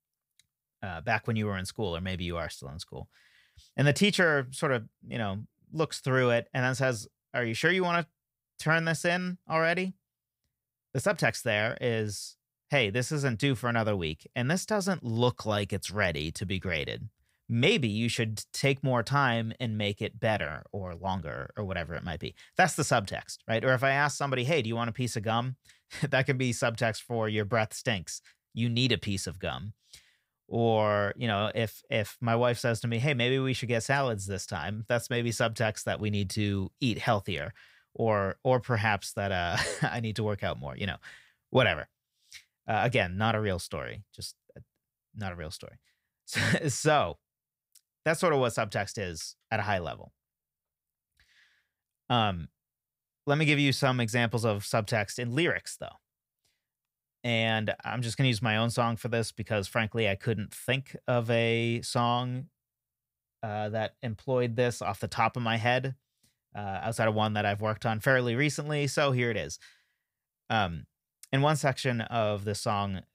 back when you were in school or maybe you are still in school and the teacher sort of you know looks through it and then says are you sure you want to turn this in already the subtext there is hey this isn't due for another week and this doesn't look like it's ready to be graded maybe you should take more time and make it better or longer or whatever it might be that's the subtext right or if i ask somebody hey do you want a piece of gum that can be subtext for your breath stinks you need a piece of gum or you know if if my wife says to me hey maybe we should get salads this time that's maybe subtext that we need to eat healthier or or perhaps that uh i need to work out more you know whatever uh, again not a real story just not a real story so that's sort of what subtext is at a high level um let me give you some examples of subtext in lyrics though and i'm just going to use my own song for this because frankly i couldn't think of a song uh, that employed this off the top of my head uh, outside of one that i've worked on fairly recently so here it is um in one section of the song